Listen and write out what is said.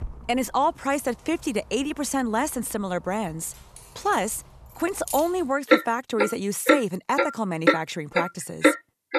And is all priced at 50 to 80 percent less than similar brands. Plus, Quince only works with factories that use safe and ethical manufacturing practices.